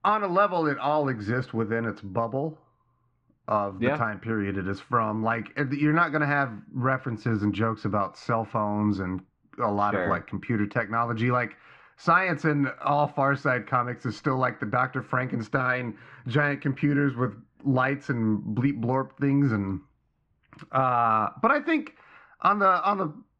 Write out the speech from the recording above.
on a level it all exists within its bubble of the yeah. time period it is from like you're not going to have references and jokes about cell phones and a lot sure. of like computer technology like science in all farside comics is still like the dr frankenstein giant computers with lights and bleep blorp things and uh but i think on the on the